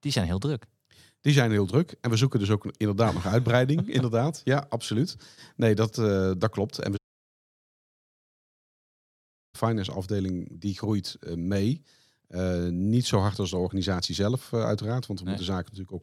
Die zijn heel druk. Die zijn heel druk. En we zoeken dus ook inderdaad nog uitbreiding. inderdaad. Ja, absoluut. Nee, dat, uh, dat klopt. En we finance afdeling, die groeit uh, mee. Uh, niet zo hard als de organisatie zelf, uh, uiteraard. Want we nee. moeten zaken natuurlijk